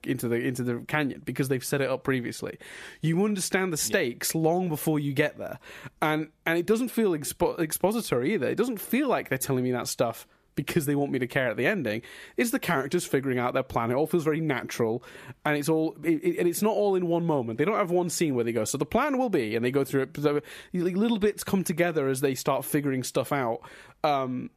into the, into the canyon because they've set it up previously you understand the stakes yeah. long before you get there and, and it doesn't feel expo- expository either it doesn't feel like they're telling me that stuff because they want me to care at the ending, is the characters figuring out their plan. It all feels very natural, and it's all it, it, and it's not all in one moment. They don't have one scene where they go, "So the plan will be," and they go through it. Like little bits come together as they start figuring stuff out. Um,